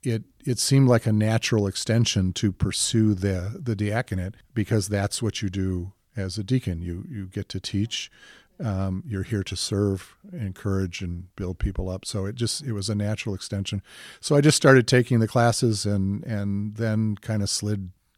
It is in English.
it it seemed like a natural extension to pursue the the diaconate because that's what you do as a deacon. you, you get to teach, um, you're here to serve, encourage and build people up. so it just it was a natural extension. So I just started taking the classes and and then kind of slid